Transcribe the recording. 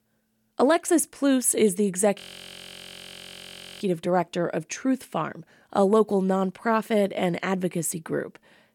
Alexis Pluse is the executive director of Truth Farm, a local nonprofit and advocacy group.